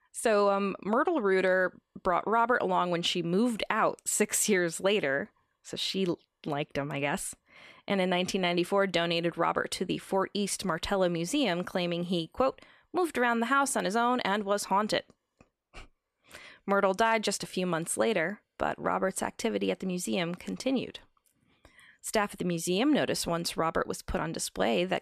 so um, myrtle Ruder brought robert along when she moved out six years later so she liked him, I guess. And in 1994, donated Robert to the Fort East Martello Museum, claiming he quote moved around the house on his own and was haunted. Myrtle died just a few months later, but Robert's activity at the museum continued. Staff at the museum noticed once Robert was put on display